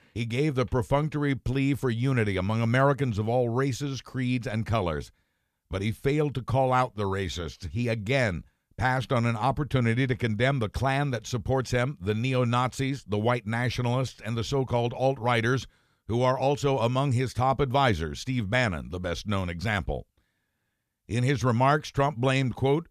He gave the perfunctory plea for unity among Americans of all races, creeds, and colors. But he failed to call out the racists. He again passed on an opportunity to condemn the Klan that supports him, the neo-Nazis, the white nationalists, and the so-called alt-righters, who are also among his top advisors, Steve Bannon, the best-known example. In his remarks, Trump blamed, quote,